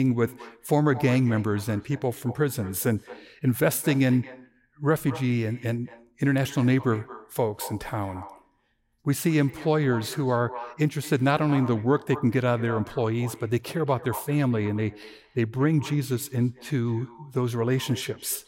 with former gang members and people from prisons and investing in refugee and, and international neighbor folks in town. We see employers who are interested not only in the work they can get out of their employees, but they care about their family and they, they bring Jesus into those relationships.